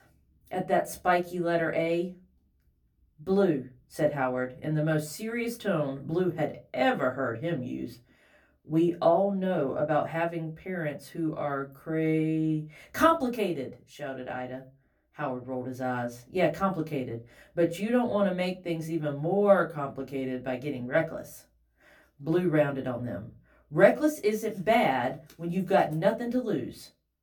at that spiky letter A. Blue Said Howard in the most serious tone Blue had ever heard him use. We all know about having parents who are cray complicated, shouted Ida. Howard rolled his eyes. Yeah, complicated, but you don't want to make things even more complicated by getting reckless. Blue rounded on them. Reckless isn't bad when you've got nothing to lose.